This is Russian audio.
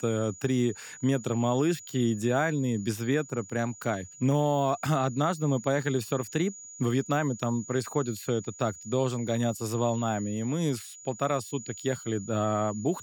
три метра малышки, идеальные, без ветра, прям кайф. Но однажды мы поехали в серф-трип, во Вьетнаме там происходит все это так, ты должен гоняться за волнами. И мы с полтора суток ехали до